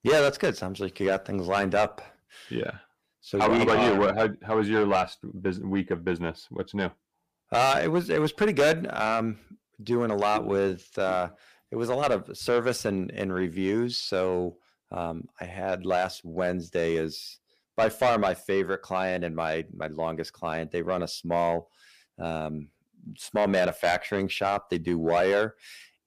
yeah, that's good. Sounds like you got things lined up. Yeah. So how, how about are, you? What, how, how was your last bus- week of business? What's new? Uh, it was it was pretty good. Um, doing a lot with uh, it was a lot of service and, and reviews. So um, I had last Wednesday is by far my favorite client and my my longest client. They run a small um, small manufacturing shop. They do wire